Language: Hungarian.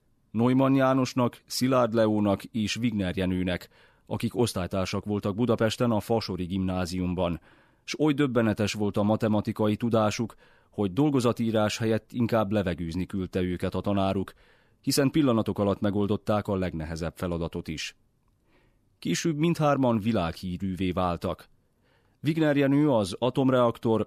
Neumann Jánosnak, Szilárd Leónak és Wigner Jenőnek, akik osztálytársak voltak Budapesten a Fasori gimnáziumban, s oly döbbenetes volt a matematikai tudásuk, hogy dolgozatírás helyett inkább levegőzni küldte őket a tanáruk, hiszen pillanatok alatt megoldották a legnehezebb feladatot is. Később mindhárman világhírűvé váltak. Wigner Jenő az atomreaktor,